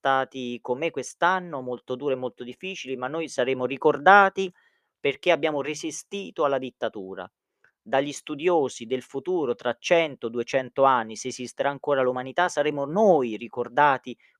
con me quest'anno, molto duri e molto difficili, ma noi saremo ricordati perché abbiamo resistito alla dittatura. Dagli studiosi del futuro, tra 100-200 anni, se esisterà ancora l'umanità, saremo noi ricordati